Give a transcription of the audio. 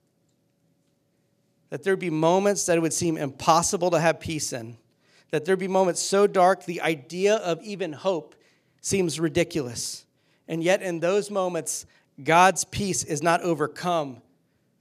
That there'd be moments that it would seem impossible to have peace in, that there'd be moments so dark the idea of even hope seems ridiculous. And yet, in those moments, God's peace is not overcome.